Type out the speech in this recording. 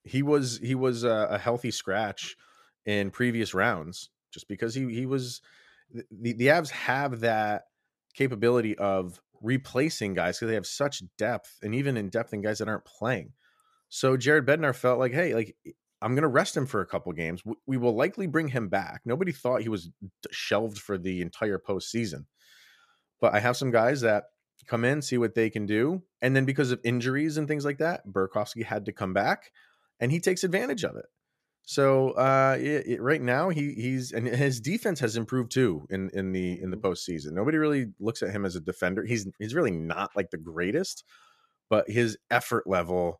He was he was a, a healthy scratch in previous rounds just because he he was the, the, the avs have that capability of Replacing guys because they have such depth and even in depth in guys that aren't playing. So Jared Bednar felt like, hey, like I'm going to rest him for a couple games. We, we will likely bring him back. Nobody thought he was shelved for the entire postseason, but I have some guys that come in, see what they can do. And then because of injuries and things like that, Burkowski had to come back and he takes advantage of it. So uh, it, it, right now he he's and his defense has improved too in in the in the postseason. Nobody really looks at him as a defender. He's, he's really not like the greatest, but his effort level